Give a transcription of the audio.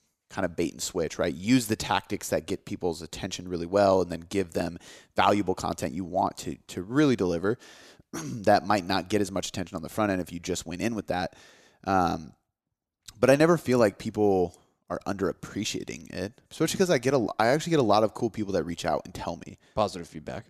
kind of bait and switch right use the tactics that get people's attention really well and then give them valuable content you want to to really deliver that might not get as much attention on the front end if you just went in with that um, but i never feel like people are underappreciating it, especially because I get a—I actually get a lot of cool people that reach out and tell me positive feedback.